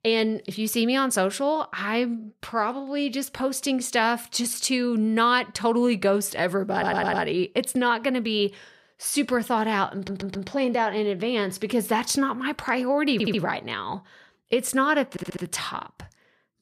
And if you see me on social, I'm probably just posting stuff just to not totally ghost everybody. It's not going to be super thought out and planned out in advance because that's not my priority right now. It's not at the top.